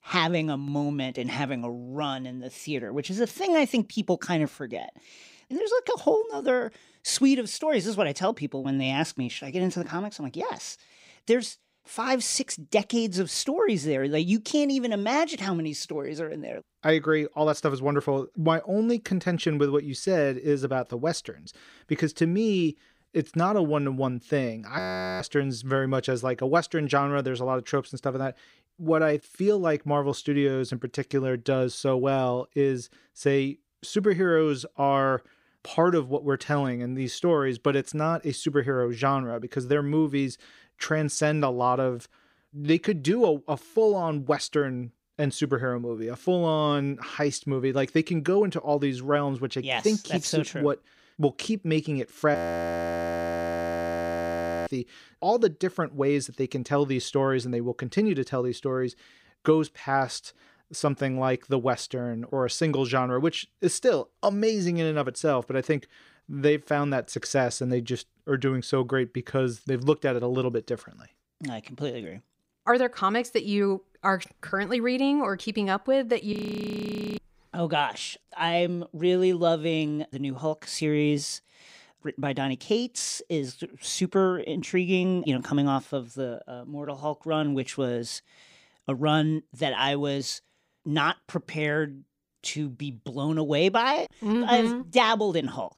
having a moment and having a run in the theater, which is a thing I think people kind of forget. And there's, like, a whole other suite of stories. This is what I tell people when they ask me, should I get into the comics? I'm like, yes. There's five, six decades of stories there. Like, you can't even imagine how many stories are in there. I agree. All that stuff is wonderful. My only contention with what you said is about the Westerns. Because to me, it's not a one-to-one thing. Westerns very much as, like, a Western genre. There's a lot of tropes and stuff in that. What I feel like Marvel Studios in particular does so well is, say, superheroes are... Part of what we're telling in these stories, but it's not a superhero genre because their movies transcend a lot of. They could do a, a full-on western and superhero movie, a full-on heist movie. Like they can go into all these realms, which I yes, think keeps so what will keep making it fresh get the all the different ways that they can tell these stories, and they will continue to tell these stories, goes past something like the western or a single genre which is still amazing in and of itself but i think they've found that success and they just are doing so great because they've looked at it a little bit differently. I completely agree. Are there comics that you are currently reading or keeping up with that you're Oh gosh, i'm really loving the new Hulk series written by Donny Cates is super intriguing, you know, coming off of the uh, Mortal Hulk run which was a run that i was not prepared to be blown away by it. Mm-hmm. I've dabbled in